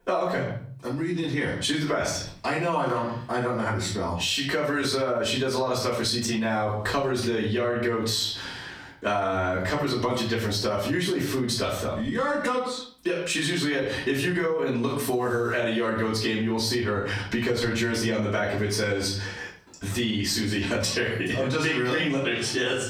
Oh, okay. I'm reading it here. She's the best. I know I don't I don't know how to spell. She covers uh she does a lot of stuff for CT now, covers the yard goats, uh, covers a bunch of different stuff. Usually food stuff though. Yard goats. Yep. She's usually at if you go and look for her at a yard goats game, you'll see her because her jersey on the back of it says the Susie Hunter, big oh, really? green letters. Yes,